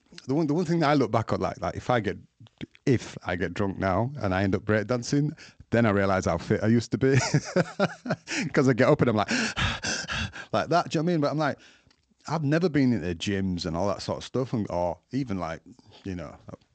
one the one thing that i look back at like like if i get if i get drunk now and i end up breakdancing then i realize how fit i used to be cuz i get up and i'm like like that do you know what i mean but i'm like i've never been in the gyms and all that sort of stuff and, or even like you know